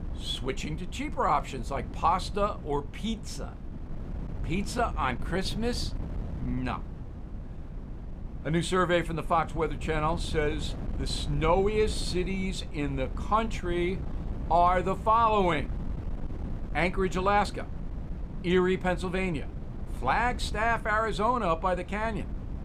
switching to cheaper options like pasta or pizza. pizza on christmas. No. A new survey from the Fox Weather Channel says the snowiest cities in the country are the following Anchorage, Alaska, Erie, Pennsylvania, Flagstaff, Arizona, up by the Canyon,